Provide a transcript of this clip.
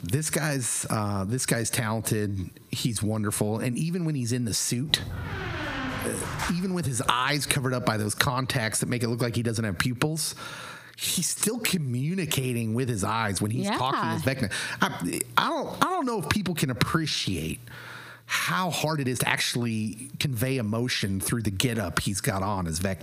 this guy's uh, this guy's talented he's wonderful and even when he's in the suit even with his eyes covered up by those contacts that make it look like he doesn't have pupils He's still communicating with his eyes when he's yeah. talking as Vecna. I, I don't. I don't know if people can appreciate how hard it is to actually convey emotion through the get-up he's got on as